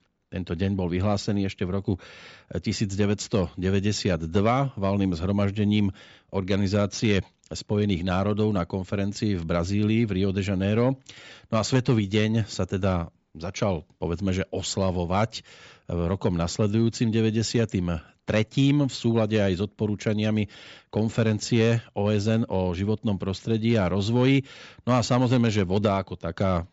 Tento deň bol vyhlásený ešte v roku 1992 valným zhromaždením Organizácie spojených národov na konferencii v Brazílii v Rio de Janeiro. No a Svetový deň sa teda začal, povedzme, že oslavovať rokom nasledujúcim, 1993, v súlade aj s odporúčaniami konferencie OSN o životnom prostredí a rozvoji. No a samozrejme, že voda ako taká